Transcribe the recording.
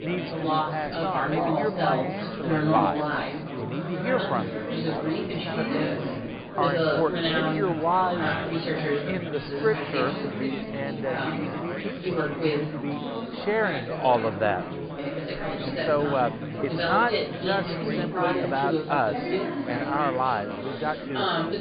needs to be passed on. Maybe you're financially wise. We need to hear from you. All of these kind of things are important. Maybe you're wise in the scripture and uh, you need to be teaching, you need to be sharing all of that. And so, uh, it's not just simply about us and our lives. We've got to